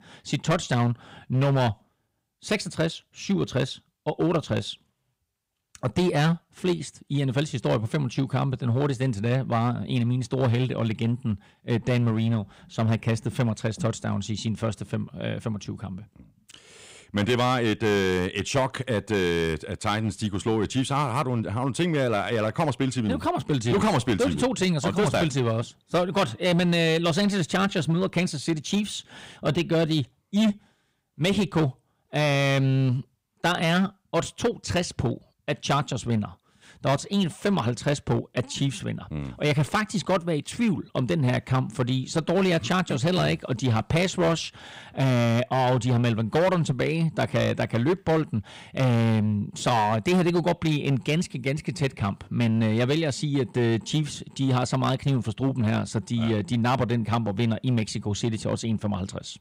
sit touchdown Nummer 66 67 og 68 og det er flest i NFL's historie på 25 kampe. Den hurtigste indtil da var en af mine store helte og legenden Dan Marino, som havde kastet 65 touchdowns i sine første 25 kampe. Men det var et, et chok, at, at Titans de kunne slå i Chiefs. Har, du har du en ting med, eller, eller kommer spiltiden? Ja, nu kommer spil-tipet. Nu kommer spil-tipet. Det er de to ting, og så og kommer til også. Så er det godt. men Los Angeles Chargers møder Kansas City Chiefs, og det gør de i Mexico. der er 62 på, at Chargers vinder. Der er også 1,55 på, at Chiefs vinder. Mm. Og jeg kan faktisk godt være i tvivl, om den her kamp, fordi så dårlige er Chargers heller ikke, og de har pass rush, øh, og de har Melvin Gordon tilbage, der kan, der kan løbe bolden. Øh, så det her, det kunne godt blive en ganske, ganske tæt kamp. Men jeg vælger at sige, at Chiefs de har så meget kniven for strupen her, så de, ja. de napper den kamp, og vinder i Mexico City til også 1,55.